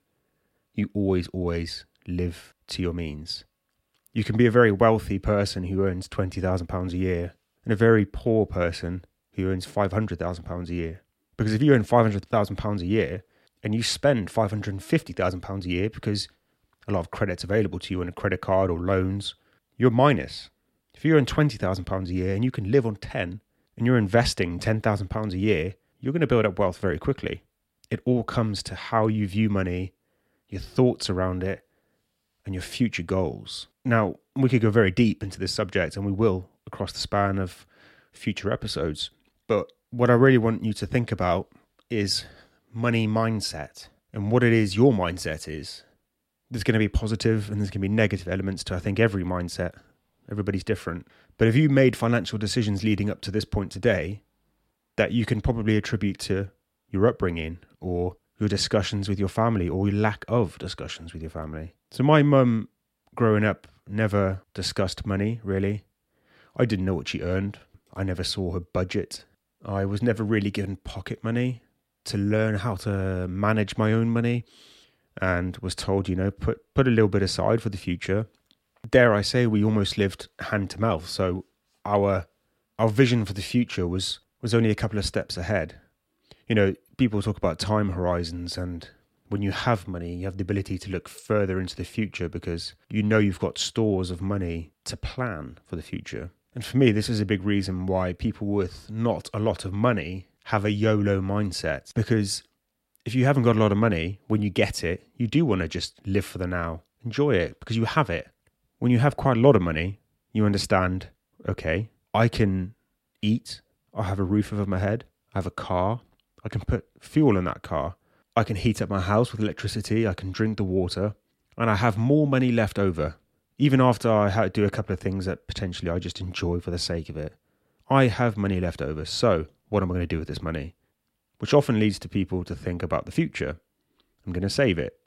you always, always live to your means. You can be a very wealthy person who earns £20,000 a year and a very poor person who earns £500,000 a year. Because if you earn £500,000 a year and you spend £550,000 a year because a lot of credit's available to you on a credit card or loans, you're minus. If you earn £20,000 a year and you can live on 10 and you're investing £10,000 a year, you're going to build up wealth very quickly. It all comes to how you view money, your thoughts around it, and your future goals. Now, we could go very deep into this subject and we will across the span of future episodes, but what I really want you to think about is money mindset and what it is your mindset is. There's going to be positive and there's going to be negative elements to, I think, every mindset. Everybody's different. But have you made financial decisions leading up to this point today that you can probably attribute to your upbringing or your discussions with your family or your lack of discussions with your family? So, my mum growing up never discussed money really. I didn't know what she earned, I never saw her budget. I was never really given pocket money to learn how to manage my own money and was told, you know, put put a little bit aside for the future. Dare I say we almost lived hand to mouth. So our our vision for the future was, was only a couple of steps ahead. You know, people talk about time horizons and when you have money you have the ability to look further into the future because you know you've got stores of money to plan for the future. And for me, this is a big reason why people with not a lot of money have a YOLO mindset. Because if you haven't got a lot of money, when you get it, you do want to just live for the now, enjoy it because you have it. When you have quite a lot of money, you understand okay, I can eat, I have a roof over my head, I have a car, I can put fuel in that car, I can heat up my house with electricity, I can drink the water, and I have more money left over. Even after I had to do a couple of things that potentially I just enjoy for the sake of it. I have money left over, so what am I gonna do with this money? Which often leads to people to think about the future. I'm gonna save it,